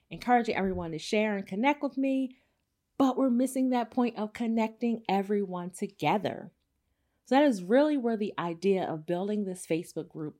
encouraging everyone to share and connect with me but we're missing that point of connecting everyone together so that is really where the idea of building this facebook group